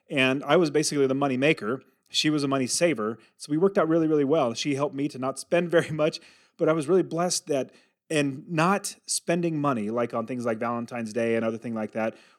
And I was basically the money maker; she was a money saver. So we worked out really, really well. She helped me to not spend very much, but I was really blessed that. And not spending money like on things like Valentine's Day and other things like that,